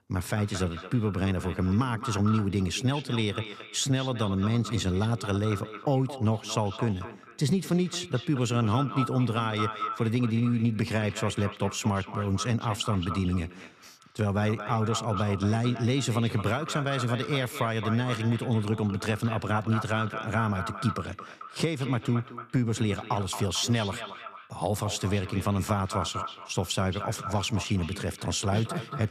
Maar feit is dat het puberbrein ervoor gemaakt is om nieuwe dingen snel te leren. Sneller dan een mens in zijn latere leven ooit nog zal kunnen. Het is niet voor niets dat pubers er een hand niet omdraaien voor de dingen die u niet begrijpt. Zoals laptops, smartphones en afstandsbedieningen. Terwijl wij ouders al bij het lezen van een gebruiksaanwijzing van de airfryer de neiging moeten onderdrukken om het betreffende apparaat niet ruim, raam uit te kieperen. Geef het maar toe: pubers leren alles veel sneller. Behalve als de werking van een vaatwasser, stofzuiger of wasmachine betreft dan sluit. Het